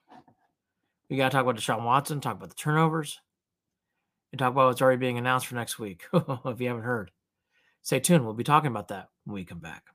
We got to talk about Deshaun Watson, talk about the turnovers, and talk about what's already being announced for next week. if you haven't heard, stay tuned. We'll be talking about that when we come back.